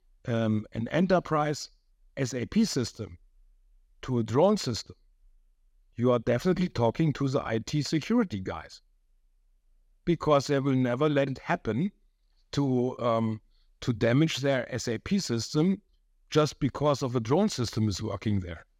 an enterprise SAP system to a drone system, you are definitely talking to the IT security guys, because they will never let it happen to um, to damage their SAP system just because of a drone system is working there